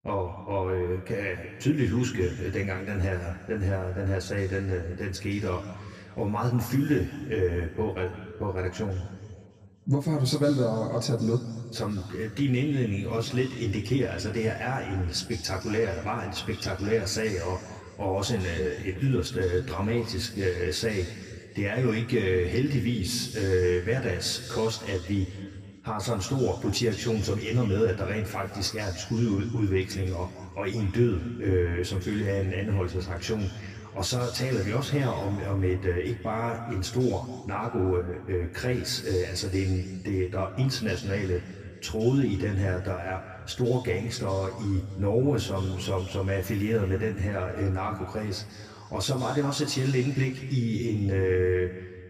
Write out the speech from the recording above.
og, og øh, kan tydeligt huske dengang den her den her, den her sag den, øh, den skete, og hvor og meget den fyldte øh, på, på redaktionen. Hvorfor har du så valgt at, at tage den med? Som din indledning også lidt indikerer, altså det her er en spektakulær, eller var en spektakulær sag, og og også en, øh, en yderst øh, dramatisk øh, sag. Det er jo ikke øh, heldigvis øh, hverdagskost, at vi har sådan en stor politiaktion, som ender med, at der rent faktisk er en skududveksling og, og en død, øh, som følge af en anholdelsesaktion. Og så taler vi også her om om et øh, ikke bare en stor narkokreds, øh, øh, Altså det, er en, det er der internationale troede i den her, der er store gangster i Norge, som, som, som er affilieret med den her øh, narkokreds. Og så var det også et sjældent indblik i en,